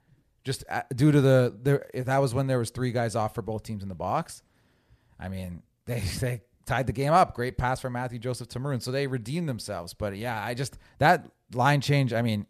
just due to the, the if that was when there was three guys off for both teams in the box. I mean, they they tied the game up. Great pass from Matthew Joseph to Maroon, so they redeemed themselves. But yeah, I just that. Line change. I mean,